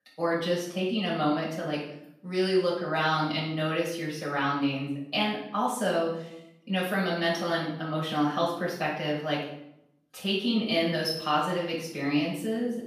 or just taking a moment to like, really look around and notice your surroundings and also you know from a mental and emotional health perspective like taking in those positive experiences